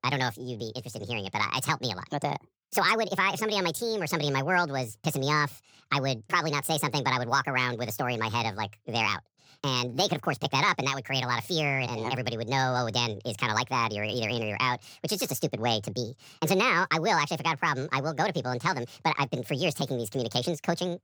i don't know if you'd be interested in hearing it but I, it's helped me a lot What's that so i would if i if somebody on my team or somebody in my world was pissing me off i would probably not say something but i would walk around with a story in my head of like they're out and they could, of course, pick that up, and that would create a lot of fear, and yeah. everybody would know, oh, Dan is kind of like that. You're either in or you're out, which is just a stupid way to be. And so now I will actually, if I got a problem, I will go to people and tell them. But I've been for years taking these communications coaching